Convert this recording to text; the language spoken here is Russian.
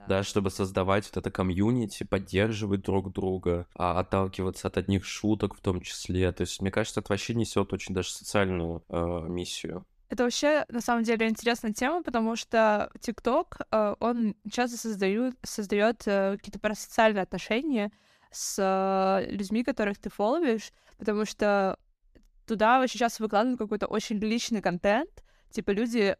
да, да, чтобы создавать вот это комьюнити, поддерживать друг друга, а отталкиваться от одних шуток, в том числе. То есть, мне кажется, это вообще несет очень даже социальную э, миссию. Это вообще, на самом деле, интересная тема, потому что TikTok он часто создает какие-то парасоциальные отношения с людьми, которых ты фолловишь, потому что туда сейчас выкладывают какой-то очень личный контент типа люди